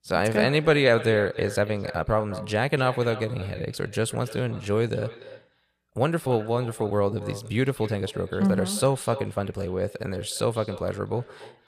So That's if good. anybody out there is having uh problems jacking off without getting headaches or just wants to enjoy the wonderful, wonderful world of these beautiful Tango strokers mm-hmm. that are so fucking fun to play with and they're so fucking pleasurable,